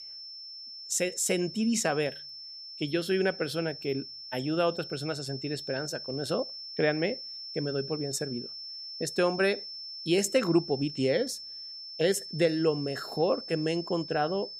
sentir y saber que yo soy una persona que ayuda a otras personas a sentir esperanza con eso, créanme que me doy por bien servido. Este hombre y este grupo BTS es de lo mejor que me he encontrado